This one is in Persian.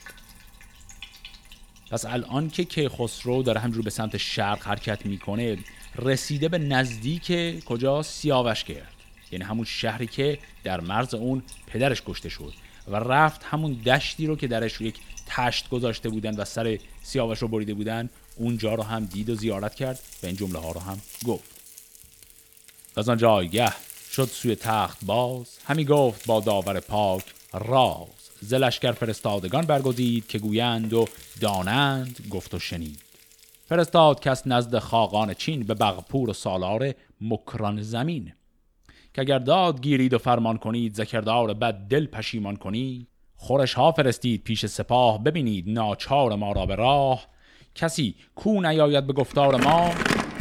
پس الان که که خسرو داره همجور به سمت شرق حرکت میکنه رسیده به نزدیک کجا سیاوش کرد یعنی همون شهری که در مرز اون پدرش گشته شد و رفت همون دشتی رو که درش رو یک تشت گذاشته بودن و سر سیاوش رو بریده بودن اونجا رو هم دید و زیارت کرد و این جمله ها رو هم گفت از آن جایگه شد سوی تخت باز همی گفت با داور پاک راز زلشکر فرستادگان برگزید که گویند و دانند گفت و شنید فرستاد کس نزد خاقان چین به بغپور و سالار مکران زمین که اگر داد گیرید و فرمان کنید زکردار بد دل پشیمان کنید خورش ها فرستید پیش سپاه ببینید ناچار ما را به راه کسی کو نیاید به گفتار ما